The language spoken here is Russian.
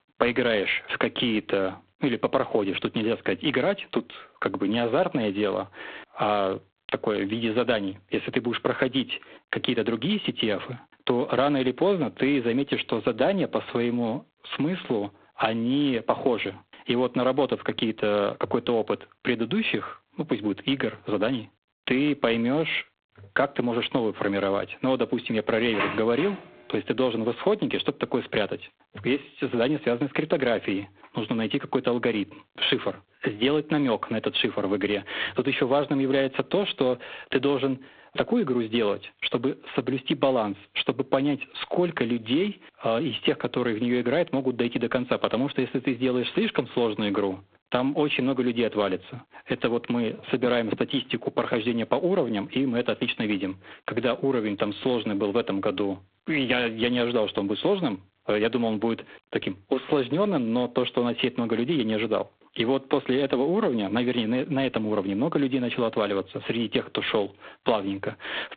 поиграешь в какие-то, или по проходе, что тут нельзя сказать, играть, тут как бы не азартное дело, а такое в виде заданий. Если ты будешь проходить какие-то другие CTF, то рано или поздно ты заметишь, что задание по своему смыслу... Они похожи. И вот, наработав какой-то опыт предыдущих, ну пусть будет игр, заданий, ты поймешь, как ты можешь новый формировать. Ну вот, допустим, я про рейверс говорил, то есть ты должен в исходнике что-то такое спрятать. Есть задания, связанные с криптографией. Нужно найти какой-то алгоритм, шифр, сделать намек на этот шифр в игре. Тут еще важным является то, что ты должен такую игру сделать, чтобы соблюсти баланс, чтобы понять, сколько людей из тех, которые в нее играют, могут дойти до конца. Потому что если ты сделаешь слишком сложную игру, там очень много людей отвалится. Это вот мы собираем статистику прохождения по уровням, и мы это отлично видим. Когда уровень там сложный был в этом году, я, я не ожидал, что он будет сложным. Я думал, он будет таким усложненным, но то, что он отсеет много людей, я не ожидал. И вот после этого уровня, наверное, на этом уровне много людей начало отваливаться среди тех, кто шел плавненько. В